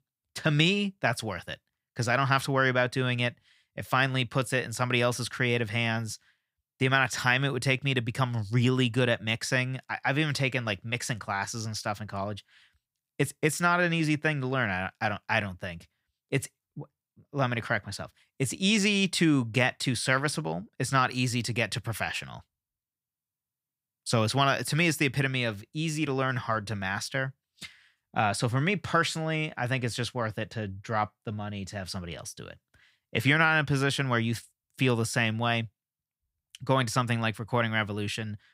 To me, that's worth it cuz I don't have to worry about doing it it finally puts it in somebody else's creative hands the amount of time it would take me to become really good at mixing i've even taken like mixing classes and stuff in college it's it's not an easy thing to learn i don't i don't think it's lemme correct myself it's easy to get to serviceable it's not easy to get to professional so it's one of, to me it's the epitome of easy to learn hard to master uh, so for me personally i think it's just worth it to drop the money to have somebody else do it if you're not in a position where you feel the same way, going to something like Recording Revolution